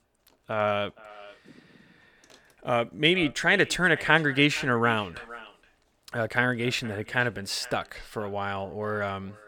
uh, uh, maybe trying to turn a congregation around. A congregation that had kind of been stuck for a while, or um,